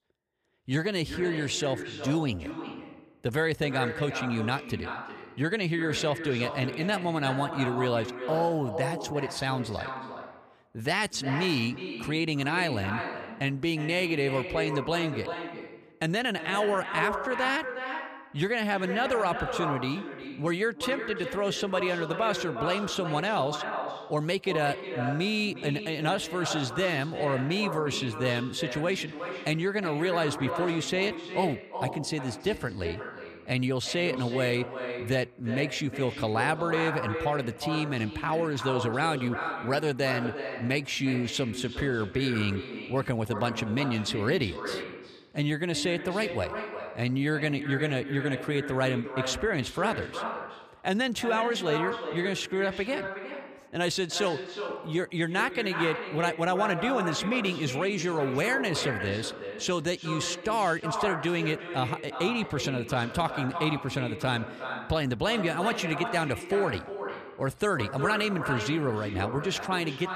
you're going to hear yourself doing it. The very thing I'm coaching you not to do. You're going to hear yourself doing it. And in that moment, I want you to realize, oh, that's what it sounds like. That's me creating an island and being negative or playing the blame game. And then an hour after that, you're going to have another opportunity where you're tempted to throw somebody under the bus or blame someone else. Or make it a me and an us versus them, or a me versus them situation, and you are going to realize before you say it. Oh, I can say this differently, and you'll say it in a way that makes you feel collaborative and part of the team, and empowers those around you rather than makes you some superior being working with a bunch of minions who are idiots. And you are going to say it the right way, and you are going to you are going to you are going to create the right experience for others. And then two hours later, you are going to screw it up again and i said so you're, you're not going to get what i, what I want to do in this meeting is raise your awareness of this so that you start instead of doing it uh, 80% of the time talking 80% of the time playing the blame game i want you to get down to 40 or 30 and we're not aiming for zero right now we're just trying to get